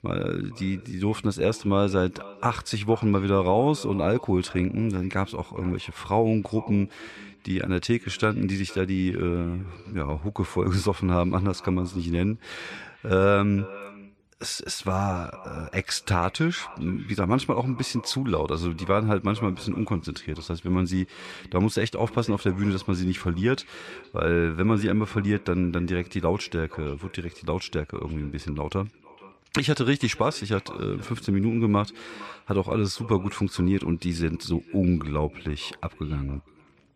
die, die durften das erste Mal seit 80 Wochen mal wieder raus und Alkohol trinken. Dann gab es auch irgendwelche Frauengruppen, die an der Theke standen, die sich da die äh, ja Hucke vollgesoffen haben. Anders kann man es nicht nennen. Ähm es war äh, ekstatisch, wie gesagt, manchmal auch ein bisschen zu laut. Also die waren halt manchmal ein bisschen unkonzentriert. Das heißt, wenn man sie, da muss echt aufpassen auf der Bühne, dass man sie nicht verliert. Weil wenn man sie einmal verliert, dann, dann direkt die Lautstärke, wird direkt die Lautstärke irgendwie ein bisschen lauter. Ich hatte richtig Spaß. Ich hatte äh, 15 Minuten gemacht, hat auch alles super gut funktioniert und die sind so unglaublich abgegangen.